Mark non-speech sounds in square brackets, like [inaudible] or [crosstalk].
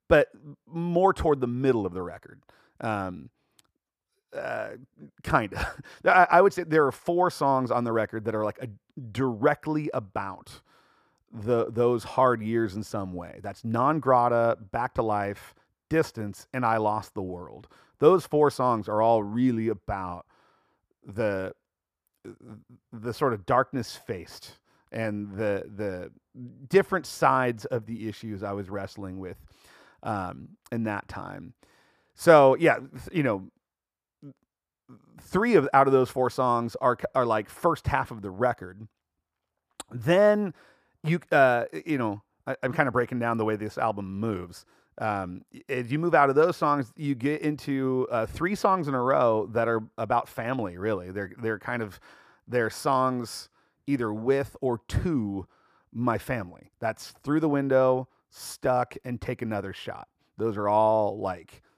but more toward the middle of the record, um, uh, kind of. [laughs] I, I would say there are four songs on the record that are like a, directly about the those hard years in some way. That's "Non Grata," "Back to Life," "Distance," and "I Lost the World." Those four songs are all really about the the sort of darkness faced and mm-hmm. the the different sides of the issues i was wrestling with um, in that time so yeah th- you know three of out of those four songs are, are like first half of the record then you uh, you know I, i'm kind of breaking down the way this album moves as um, you move out of those songs you get into uh, three songs in a row that are about family really they're, they're kind of they're songs either with or to my family that's through the window stuck and take another shot those are all like